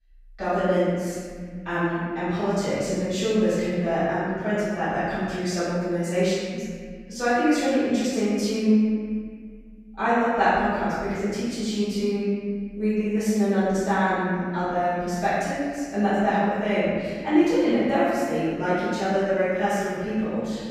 governance um, and politics and i'm sure there's kind of a um, threads of that that come through some organisations so i think it's really interesting to i love that podcast because it teaches you to really listen and understand other perspectives and that's their whole thing and they do it you know, they obviously like each other they're very personable people